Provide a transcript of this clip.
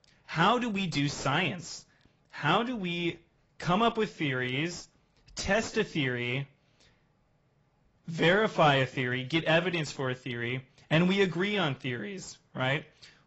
How do we do science? How do we come up with theories, test a theory, verify a theory, get evidence for a theory, and we agree on theories, right?